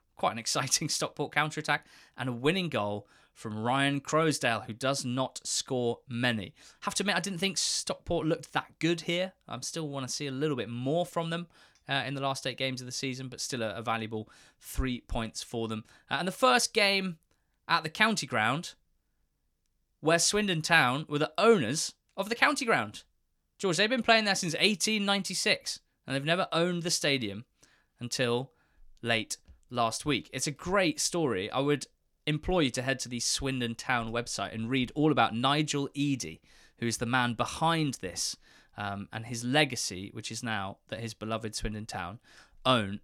quite an exciting Stockport counter attack and a winning goal from Ryan Crowsdale, who does not score many. Have to admit, I didn't think Stockport looked that good here. I still want to see a little bit more from them uh, in the last eight games of the season, but still a, a valuable three points for them. Uh, and the first game at the County Ground. Where Swindon Town were the owners of the county ground. George, they've been playing there since 1896, and they've never owned the stadium until late last week. It's a great story. I would implore you to head to the Swindon Town website and read all about Nigel Eady, who is the man behind this um, and his legacy, which is now that his beloved Swindon Town own